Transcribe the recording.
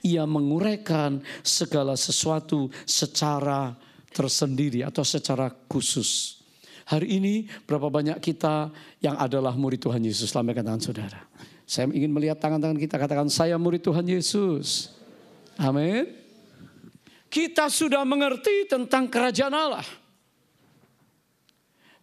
Ia menguraikan segala sesuatu secara tersendiri atau secara khusus. Hari ini, berapa banyak kita yang adalah murid Tuhan Yesus? Lameka tangan saudara saya ingin melihat tangan-tangan kita. Katakan, "Saya murid Tuhan Yesus." Amin. Kita sudah mengerti tentang kerajaan Allah.